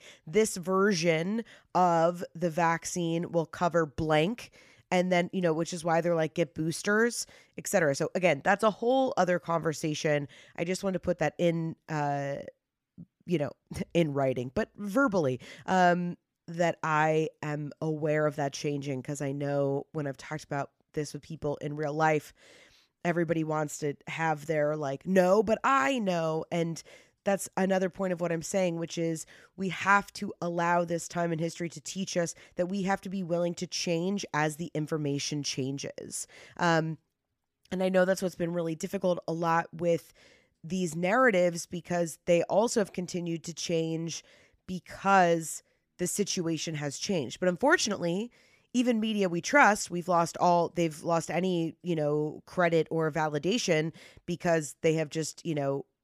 this version of the vaccine will cover blank and then you know which is why they're like get boosters et cetera so again that's a whole other conversation i just want to put that in uh you know in writing but verbally um that i am aware of that changing because i know when i've talked about this with people in real life everybody wants to have their like no but i know and That's another point of what I'm saying, which is we have to allow this time in history to teach us that we have to be willing to change as the information changes. Um, And I know that's what's been really difficult a lot with these narratives because they also have continued to change because the situation has changed. But unfortunately, even media we trust, we've lost all, they've lost any, you know, credit or validation because they have just, you know,